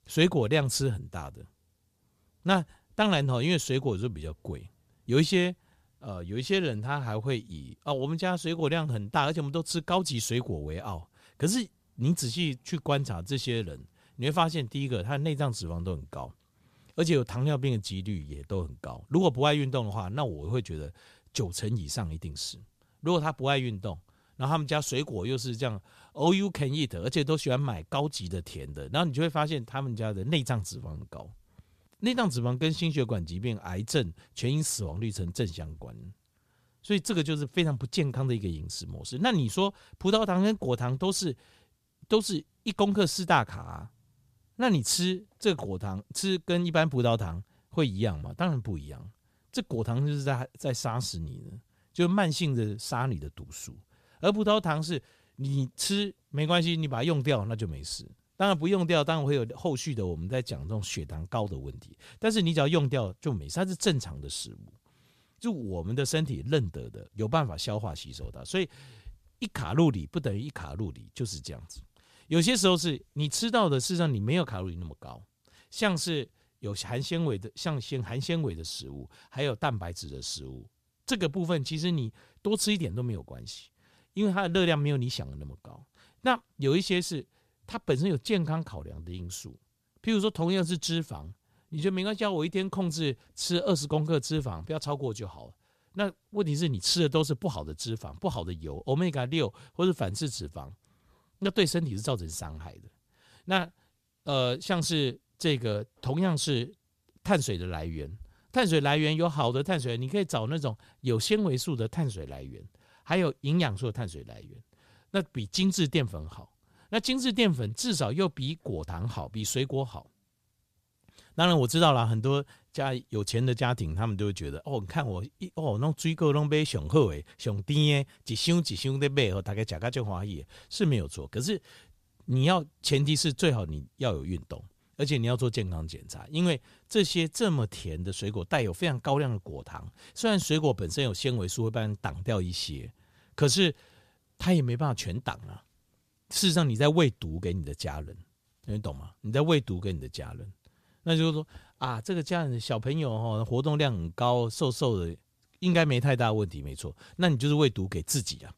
水果量吃很大的，那当然哦，因为水果就比较贵，有一些。呃，有一些人他还会以啊、哦，我们家水果量很大，而且我们都吃高级水果为傲。可是你仔细去观察这些人，你会发现，第一个，他的内脏脂肪都很高，而且有糖尿病的几率也都很高。如果不爱运动的话，那我会觉得九成以上一定是。如果他不爱运动，然后他们家水果又是这样，all、oh、you can eat，而且都喜欢买高级的甜的，然后你就会发现他们家的内脏脂肪很高。内脏脂肪跟心血管疾病、癌症全因死亡率成正相关，所以这个就是非常不健康的一个饮食模式。那你说葡萄糖跟果糖都是都是一公克四大卡、啊，那你吃这個、果糖吃跟一般葡萄糖会一样吗？当然不一样，这個、果糖就是在在杀死你呢，就是慢性的杀你的毒素，而葡萄糖是你吃没关系，你把它用掉那就没事。当然不用掉，当然会有后续的。我们在讲这种血糖高的问题，但是你只要用掉就没事，它是正常的食物，就我们的身体认得的，有办法消化吸收它。所以一卡路里不等于一卡路里，就是这样子。有些时候是你吃到的，事实上你没有卡路里那么高，像是有含纤维的，像含含纤维的食物，还有蛋白质的食物，这个部分其实你多吃一点都没有关系，因为它的热量没有你想的那么高。那有一些是。它本身有健康考量的因素，譬如说同样是脂肪，你觉得没关系？我一天控制吃二十公克脂肪，不要超过就好了。那问题是你吃的都是不好的脂肪、不好的油，o m e g a 六或者反式脂肪，那对身体是造成伤害的。那呃，像是这个同样是碳水的来源，碳水来源有好的碳水，你可以找那种有纤维素的碳水来源，还有营养素的碳水来源，那比精制淀粉好。那精致淀粉至少又比果糖好，比水果好。当然我知道了，很多家有钱的家庭，他们都会觉得，哦，你看我一哦，那水果弄被熊好诶，熊甜诶，一箱一箱的买哦，大概价格就便宜，是没有错。可是你要前提是最好你要有运动，而且你要做健康检查，因为这些这么甜的水果带有非常高量的果糖，虽然水果本身有纤维素会帮你挡掉一些，可是它也没办法全挡啊。事实上，你在喂毒给你的家人，你懂吗？你在喂毒给你的家人，那就是说啊，这个家人的小朋友哈，活动量很高，瘦瘦的，应该没太大问题，没错。那你就是喂毒给自己啊